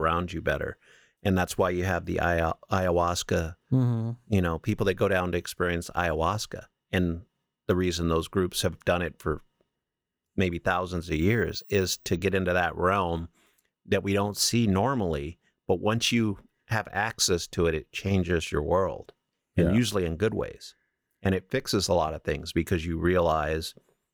you better. And that's why you have the ay- ayahuasca, mm-hmm. you know, people that go down to experience ayahuasca. And the reason those groups have done it for maybe thousands of years is to get into that realm that we don't see normally. But once you have access to it, it changes your world yeah. and usually in good ways. And it fixes a lot of things because you realize.